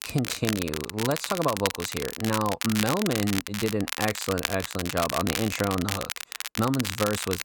continue. Let's talk about vocals here. Now, Melman did an excellent, excellent job on the intro and the hook. Melman's verse was